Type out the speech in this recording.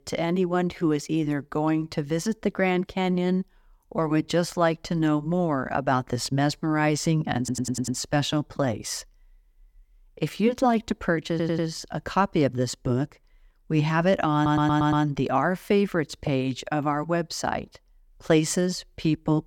to anyone who is either going to visit the grand canyon or would just like to know more about this mesmerizing and special place if you'd like to purchase a copy of this book we have it on the our favorites page of our website